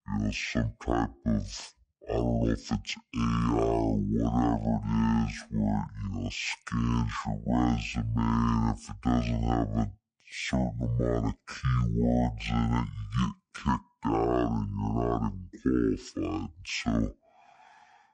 know, some type of, i don't know if it's ai or whatever it is, where, you know, scans your resume and if it doesn't have a certain amount of keywords in it, you get kicked out and you're not even qualified. And so,